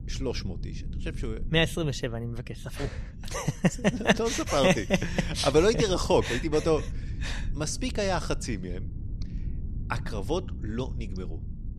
300 איש, אני חושב שהוא... 127, אני מבקש ספר. לא ספרתי, אבל לא הייתי רחוק, הייתי בטוח. מספיק היה חצי מהם. הקרבות לא נגמרו.